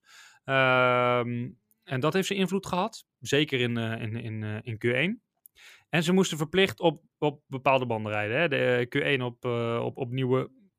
Um, en dat heeft ze invloed gehad. Zeker in, uh, in, in, uh, in Q1. En ze moesten verplicht op, op bepaalde banden rijden. Hè. De, uh, Q1 op, uh, op, op nieuwe